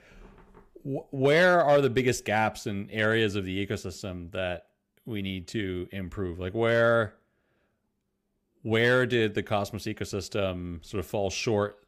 Where are the biggest gaps in areas of the ecosystem that we need to improve? Like where, where did the Cosmos ecosystem sort of fall short